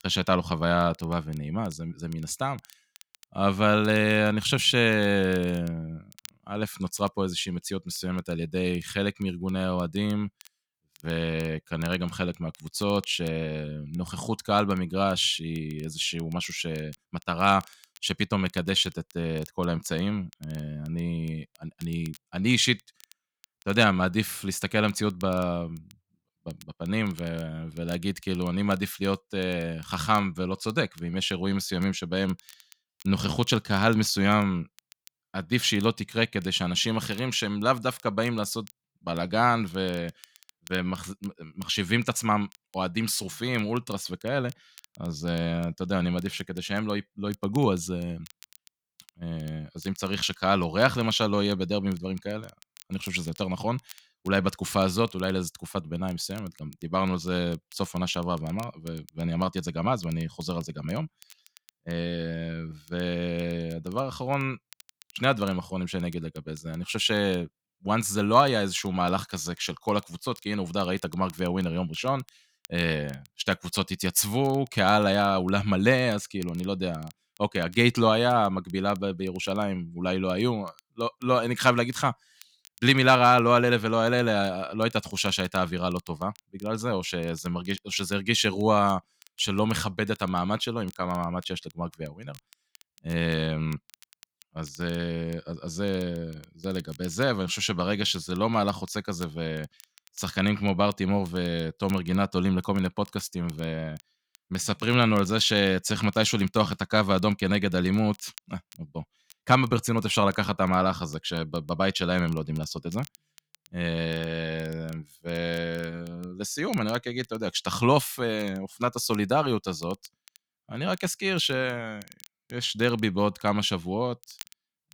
אחרי שהייתה לו חוויה טובה ונעימה, זה, זה מן הסתם. אבל אני חושב שא', נוצרה פה איזושהי מציאות מסוימת על ידי חלק מארגוני האוהדים, וכנראה גם חלק מהקבוצות, שנוכחות קהל במגרש היא איזשהו משהו שמטרה שפתאום מקדשת את, את כל האמצעים. אני, אני, אני, אני אישית, אתה יודע, מעדיף להסתכל על המציאות ב... בפנים ו- ולהגיד כאילו אני מעדיף להיות uh, חכם ולא צודק ואם יש אירועים מסוימים שבהם נוכחות של קהל מסוים עדיף שהיא לא תקרה כדי שאנשים אחרים שהם לאו דווקא באים לעשות בלאגן ומחשיבים ומח- את עצמם אוהדים שרופים אולטרס וכאלה אז uh, אתה יודע אני מעדיף שכדי שהם לא, י- לא ייפגעו אז, uh, uh, אז אם צריך שקהל אורח למשל לא יהיה בדרבים ודברים כאלה אני חושב שזה יותר נכון אולי בתקופה הזאת, אולי לאיזו תקופת ביניים מסוימת, גם דיברנו על זה בסוף עונה שעברה, ו- ו- ואני אמרתי את זה גם אז, ואני חוזר על זה גם היום. Uh, והדבר האחרון, שני הדברים האחרונים שאני אגיד לגבי זה, אני חושב שוואנס זה לא היה איזשהו מהלך כזה של כל הקבוצות, כי הנה עובדה, ראית גמר גביע ווינר יום ראשון, uh, שתי הקבוצות התייצבו, קהל היה אולי מלא, אז כאילו, אני לא יודע, אוקיי, הגייט לא היה, המקבילה ב- בירושלים, אולי לא היו, לא, לא אני חייב להגיד לך. בלי מילה רעה, לא על אלה ולא על אלה, לא הייתה תחושה שהייתה אווירה לא טובה בגלל זה, או שזה, מרגיש, או שזה הרגיש אירוע שלא מכבד את המעמד שלו, עם כמה מעמד שיש לגמר גביע ווינר. אז, אז, אז זה לגבי זה, ואני חושב שברגע שזה לא מהלך חוצה כזה, ושחקנים כמו בר תימור ותומר גינת עולים לכל מיני פודקאסטים, ומספרים לנו על זה שצריך מתישהו למתוח את הקו האדום כנגד אלימות, אה, עוד בוא. כמה ברצינות אפשר לקחת את המהלך הזה, כשבבית שלהם הם לא יודעים לעשות את זה. ולסיום, אני רק אגיד, אתה לא יודע, כשתחלוף אופנת הסולידריות הזאת, אני רק אזכיר שיש דרבי בעוד כמה שבועות,